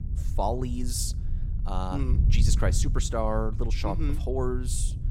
Follies, uh, mm-hmm. Jesus Christ Superstar, Little Shop mm-hmm. of Horrors,